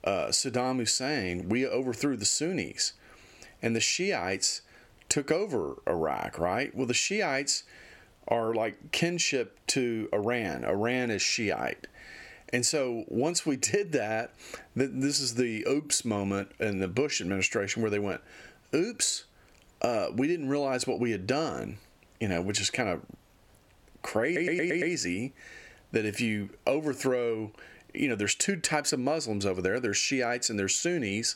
Saddam Hussein, we overthrew the Sunnis, and the Shiites took over Iraq. Right. Well, the Shiites are like kinship to Iran. Iran is Shiite, and so once we did that. This is the oops moment in the Bush administration where they went, oops, uh, we didn't realize what we had done, you know, which is kind of crazy. That if you overthrow, you know, there's two types of Muslims over there, there's Shiites and there's Sunnis,